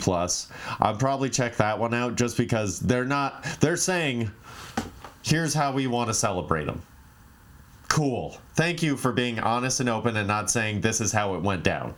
I'm probably check that one out just because they're not. They're saying here's how we want to celebrate him. Cool thank you for being honest and open and not saying this is how it went down